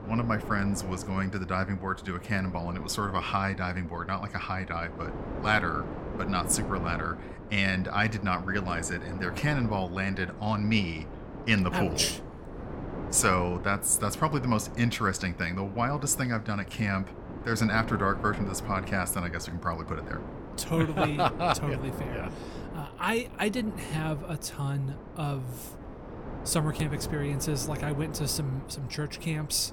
one of my friends was going to the diving board to do a cannonball and it was sort of a high diving board not like a high dive but ladder but not super ladder and i did not realize it and their cannonball landed on me in the pool Ouch. so that's that's probably the most interesting thing the wildest thing i've done at camp there's an after dark version of this podcast, then I guess we can probably put it there. Totally, totally yeah, fair. Yeah. Uh, I I didn't have a ton of summer camp experiences. Like I went to some some church camps